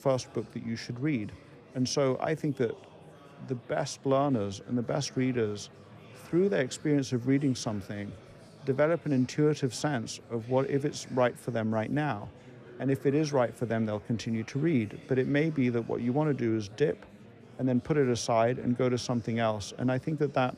book that you should read. And so I think that the best learners and the best readers, through their experience of reading something, develop an intuitive sense of what if it's right for them right now. And if it is right for them, they'll continue to read. But it may be that what you want to do is dip. And then put it aside and go to something else. And I think that that